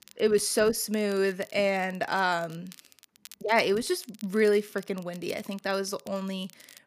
Was, it was so smooth. And um, yeah, it was just really freaking windy. I think that was the only